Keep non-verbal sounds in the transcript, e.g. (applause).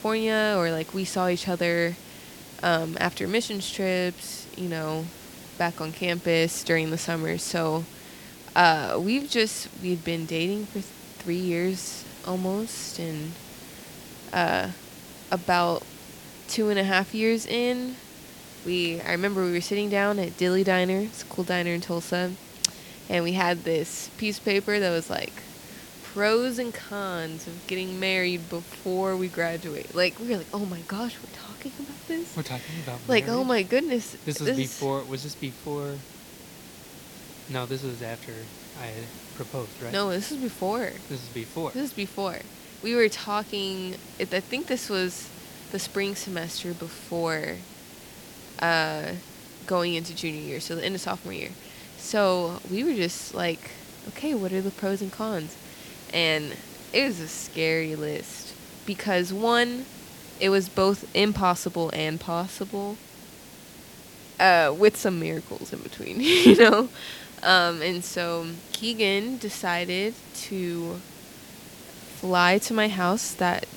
or like we saw each other um, after missions trips you know back on campus during the summer so uh we've just we'd been dating for three years almost and uh, about two and a half years in we I remember we were sitting down at Dilly Diner it's a cool diner in Tulsa. And we had this piece of paper that was like pros and cons of getting married before we graduate. Like we were like, Oh my gosh, we're talking about this. We're talking about marriage. like oh my goodness. This, this was is before was this before No, this was after I had proposed, right? No, this was before. This is before. This is before. We were talking I think this was the spring semester before uh going into junior year, so the end of sophomore year. So we were just like, okay, what are the pros and cons? And it was a scary list because one, it was both impossible and possible. Uh, with some miracles in between, (laughs) you know? Um, and so Keegan decided to fly to my house that